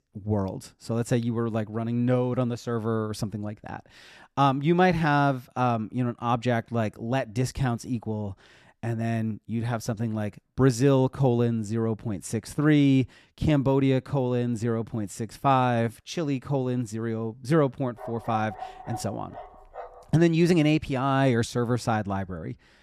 world, so let's say you were like running node on the server or something like that, um, you might have, um, you know, an object like let discounts equal. And then you'd have something like Brazil colon zero point six three, Cambodia colon zero point six five, Chile colon zero, 0.45, and so on. And then using an API or server side library,